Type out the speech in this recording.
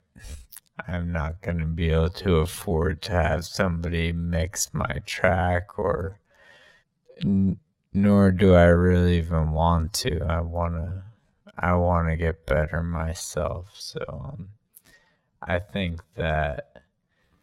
I'm not going to be able to afford to have somebody mix my track, or nor do I really even want to. I want to, I want to get better myself. So, um, I think that